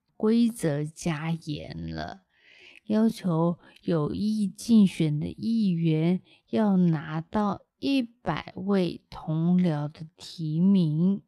规则加严了，要求有意竞选的议员要拿到一百位同僚的提名